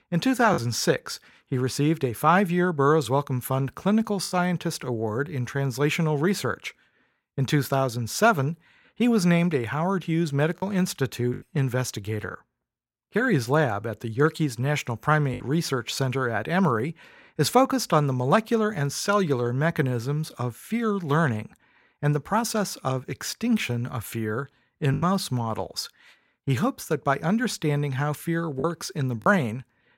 In 2006, he received a five year Burroughs Welcome Fund Clinical Scientist Award in Translational Research. In 2007, he was named a Howard Hughes Medical Institute Investigator. Carey's lab at the Yerkes National Primate Research Center at Emory is focused on the molecular and cellular mechanisms of fear learning and the process of extinction of fear in mouse models he hopes that by understanding how fear works in the brain